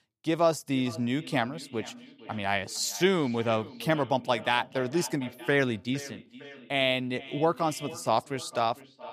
give us these new cameras which i mean i assume with a camera bump like that they're at least going to be fairly decent and work on some of the software stuff